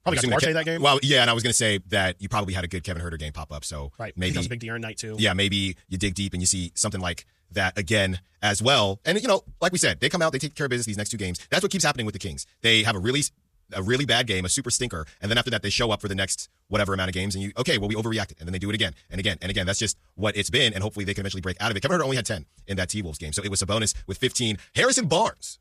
Probably I'm got Duarte that, Ke- that game. Well yeah, and I was gonna say that you probably had a good Kevin Herter game pop up. So right. maybe I think that was a big De'Aaron night too. Yeah, maybe you dig deep and you see something like that again as well. And you know, like we said, they come out, they take care of business these next two games. That's what keeps happening with the Kings. They have a really a really bad game, a super stinker, and then after that they show up for the next Whatever amount of games, and you, okay, well, we overreacted. And then they do it again and again and again. That's just what it's been. And hopefully they can eventually break out of it. Kevin Herter only had 10 in that T Wolves game. So it was Sabonis with 15, Harrison Barnes